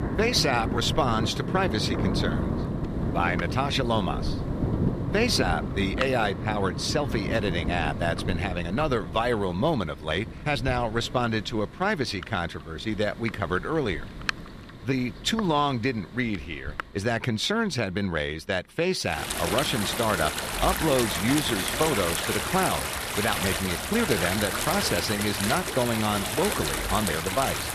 FaceApp responds to privacy concerns by Natasha Lomas. FaceApp, the AI powered selfie editing app that's been having another viral moment of late, has now responded to a privacy controversy that we covered earlier. The too long didn't read here is that concerns had been raised that FaceApp, a Russian startup, uploads users' photos to the cloud without making it clear to them that processing is not going on locally on their device.